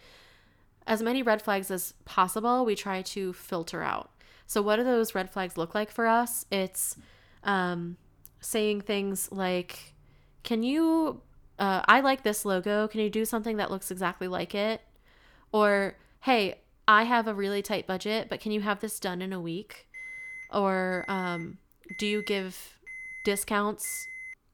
as many red flags as possible we try to filter out so what do those red flags look like for us it's um, saying things like can you uh, i like this logo can you do something that looks exactly like it or hey I have a really tight budget, but can you have this done in a week? Or um, do you give discounts?